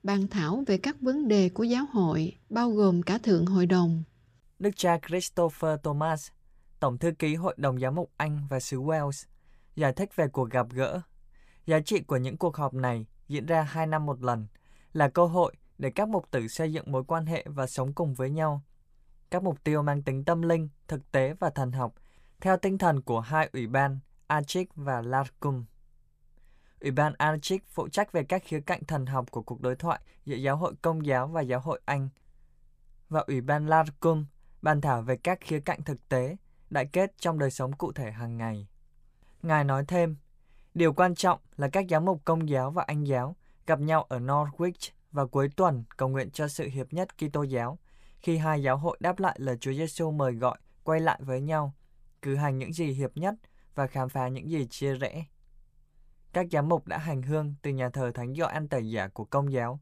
bàn thảo về các vấn đề của giáo hội, bao gồm cả thượng hội đồng. Đức cha Christopher Thomas, Tổng thư ký Hội đồng Giám mục Anh và xứ Wales, giải thích về cuộc gặp gỡ. Giá trị của những cuộc họp này diễn ra hai năm một lần là cơ hội để các mục tử xây dựng mối quan hệ và sống cùng với nhau. Các mục tiêu mang tính tâm linh, thực tế và thần học theo tinh thần của hai ủy ban, Archic và Larkum. Ủy ban Archic phụ trách về các khía cạnh thần học của cuộc đối thoại giữa giáo hội công giáo và giáo hội Anh. Và Ủy ban Larkum bàn thảo về các khía cạnh thực tế, đại kết trong đời sống cụ thể hàng ngày. Ngài nói thêm, điều quan trọng là các giám mục công giáo và anh giáo gặp nhau ở Norwich và cuối tuần cầu nguyện cho sự hiệp nhất Kitô giáo. Khi hai giáo hội đáp lại lời Chúa Giêsu mời gọi quay lại với nhau, cứ hành những gì hiệp nhất và khám phá những gì chia rẽ. Các giám mục đã hành hương từ nhà thờ Thánh Gioan An Tẩy Giả của Công Giáo